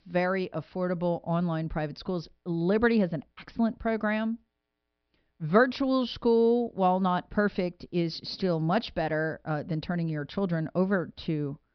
very affordable online private schools. Liberty has an excellent program. Virtual school, while not perfect, is still much better uh, than turning your children over to